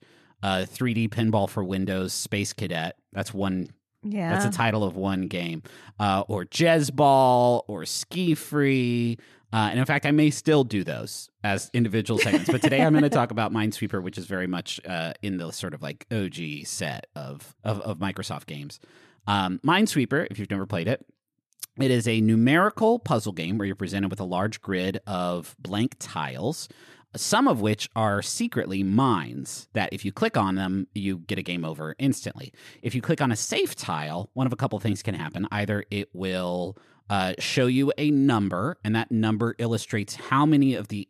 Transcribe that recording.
uh, 3D pinball for Windows, Space Cadet. That's one. Yeah, that's a title of one game, uh, or Jazz Ball, or Ski Free. Uh, and in fact i may still do those as individual segments but today i'm going to talk about minesweeper which is very much uh, in the sort of like og set of, of, of microsoft games um, minesweeper if you've never played it it is a numerical puzzle game where you're presented with a large grid of blank tiles some of which are secretly mines that if you click on them you get a game over instantly if you click on a safe tile one of a couple of things can happen either it will uh, show you a number and that number illustrates how many of the